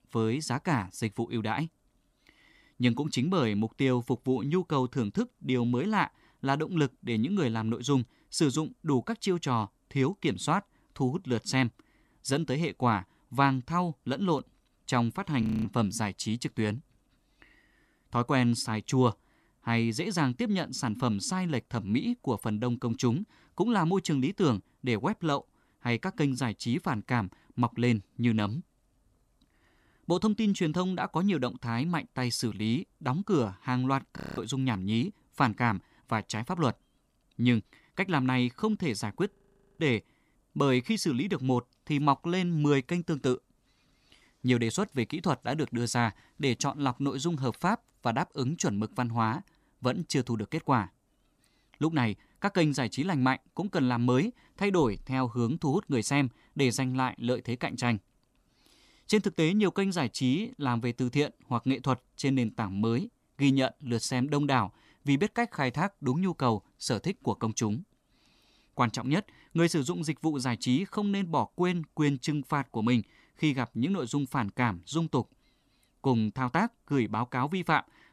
với giá cả dịch vụ ưu đãi. Nhưng cũng chính bởi mục tiêu phục vụ nhu cầu thưởng thức điều mới lạ là động lực để những người làm nội dung sử dụng đủ các chiêu trò, thiếu kiểm soát thu hút lượt xem dẫn tới hệ quả vàng thau lẫn lộn trong phát hành sản phẩm giải trí trực tuyến. Thói quen xài chua hay dễ dàng tiếp nhận sản phẩm sai lệch thẩm mỹ của phần đông công chúng cũng là môi trường lý tưởng để web lậu hay các kênh giải trí phản cảm mọc lên như nấm. Bộ thông tin truyền thông đã có nhiều động thái mạnh tay xử lý, đóng cửa hàng loạt kênh nội dung nhảm nhí, phản cảm và trái pháp luật. Nhưng cách làm này không thể giải quyết đề bởi khi xử lý được một thì mọc lên 10 kênh tương tự. Nhiều đề xuất về kỹ thuật đã được đưa ra để chọn lọc nội dung hợp pháp và đáp ứng chuẩn mực văn hóa vẫn chưa thu được kết quả. Lúc này, các kênh giải trí lành mạnh cũng cần làm mới, thay đổi theo hướng thu hút người xem để giành lại lợi thế cạnh tranh. Trên thực tế, nhiều kênh giải trí làm về từ thiện hoặc nghệ thuật trên nền tảng mới ghi nhận lượt xem đông đảo vì biết cách khai thác đúng nhu cầu, sở thích của công chúng. Quan trọng nhất, người sử dụng dịch vụ giải trí không nên bỏ quên quyền trừng phạt của mình khi gặp những nội dung phản cảm, dung tục. Cùng thao tác gửi báo cáo vi phạm